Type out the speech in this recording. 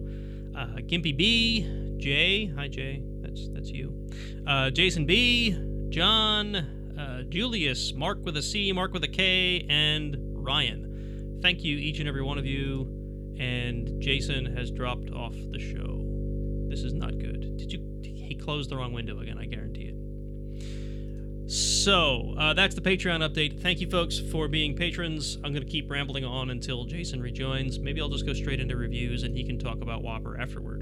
Uh, Gimpy B, Jay, hi Jay, that's, that's you. Uh, Jason B, John, uh, Julius, Mark with a C, Mark with a K, and Ryan. Thank you, each and every one of you. And Jason has dropped off the show. This is not good. Did you? He closed the wrong window again. I guarantee it. So uh, that's the Patreon update. Thank you, folks, for being patrons. I'm gonna keep rambling on until Jason rejoins. Maybe I'll just go straight into reviews, and he can talk about Whopper